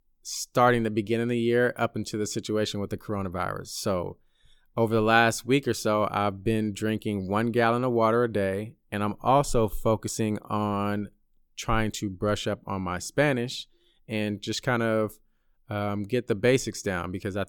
starting the beginning of the year up into the situation with the coronavirus so over the last week or so, I've been drinking one gallon of water a day, and I'm also focusing on trying to brush up on my Spanish and just kind of um, get the basics down because I